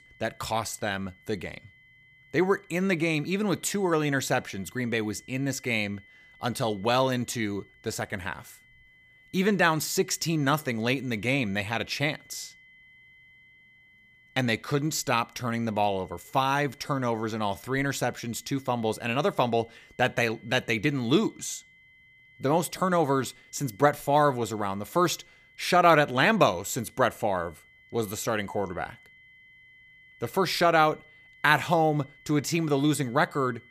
that cost them the game. They were in the game even with two early interceptions. Green Bay was in this game until well into the second half. Even down 16 0 late in the game, they had a chance. And they couldn't stop turning the ball over. Five turnovers and all three interceptions, two fumbles and another fumble that they that they didn't lose. The most turnovers since Brett Favre was around. The first shutout at Lambeau since Brett Favre was the starting quarterback. The first shutout at home to a team with a losing record